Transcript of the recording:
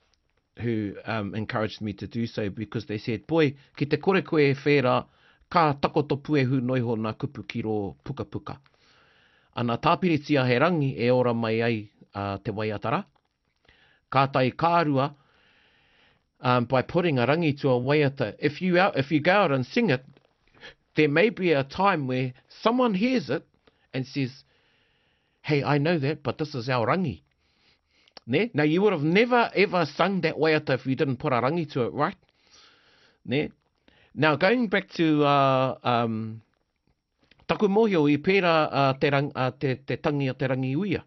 um, encouraged me to do so because they said, boy, ki te kore koe e whera, ka takoto to puehu noiho na kupu ki rō puka, puka Ana tāpiritia he rangi e ora mai ai uh, te wayatara, Kātai ka kārua, um, by putting a rangi to a waiata, If you, out, if you go out and sing it, there may be a time where someone hears it and says, hey, I know that, but this is our rangi. Ne? Now, you would have never, ever sung that waiata if you didn't put a rangi to it, right? Ne? Now, going back to uh, um, taku mohio i pera te, rang, te, te tangi a te rangi uia.